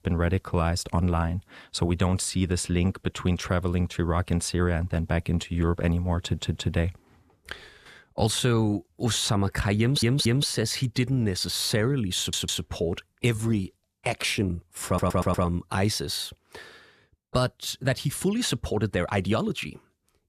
been radicalized online. So, we don't see this link between traveling to Iraq and Syria and then back into Europe anymore today. Also, Osama Khayyam says he didn't necessarily support every action from ISIS, but that he fully supported their ideology.